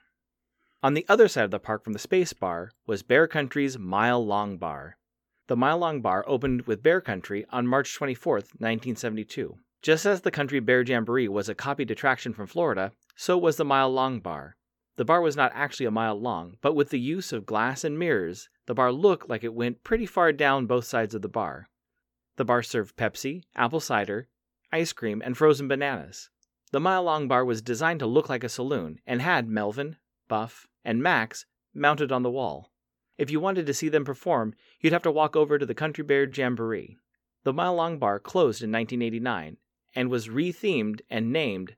On the other side of the park from the Space Bar was Bear Country's Mile Long Bar. The Mile Long Bar opened with Bear Country on March 24, 1972. Just as the Country Bear Jamboree was a copied attraction from Florida, so was the Mile Long Bar. The bar was not actually a mile long, but with the use of glass and mirrors, the bar looked like it went pretty far down both sides of the bar. The bar served Pepsi, apple cider, ice cream, and frozen bananas. The Mile Long Bar was designed to look like a saloon, and had Melvin, Buff, and Max mounted on the wall. If you wanted to see them perform, you'd have to walk over to the Country Bear Jamboree. The Mile Long Bar closed in 1989 and was re themed and named